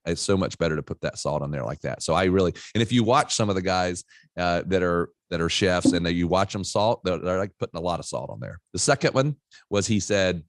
It's so much better to put that salt on there like that. So I really, and if you watch some of the guys uh, that are that are chefs, and that you watch them salt, they're, they're like putting a lot of salt on there. The second one was he said